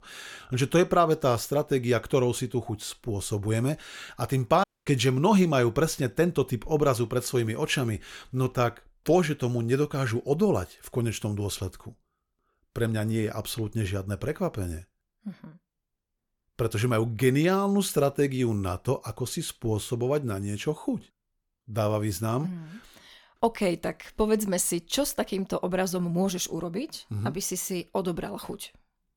že to je práve tá stratégia, ktorou si tu chuť spôsobujeme. A tým pádom, keďže mnohí majú presne tento typ obrazu pred svojimi očami, no tak to, že tomu nedokážu odolať v konečnom dôsledku, pre mňa nie je absolútne žiadne prekvapenie. Uh-huh. Pretože majú geniálnu stratégiu na to, ako si spôsobovať na niečo chuť. Dáva význam... Uh-huh. OK, tak povedzme si, čo s takýmto obrazom môžeš urobiť, mm-hmm. aby si si odobral chuť